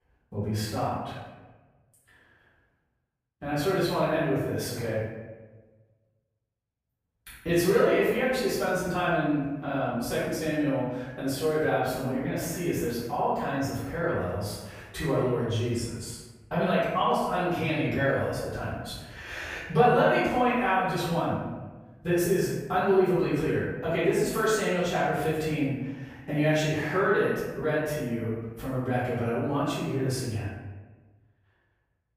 will be stopped. And I sort of just want to end with this, okay. It's really, if you actually spend some time in Second um, Samuel and the story of Absalom, what you're going to see is there's all kinds of parallels to our Lord Jesus. I mean, like almost uncanny parallels at times. But let me point out just one. This is unbelievably clear. Okay, this is 1 Samuel chapter 15, and you actually heard it read to you from Rebecca, but I want you to hear this again.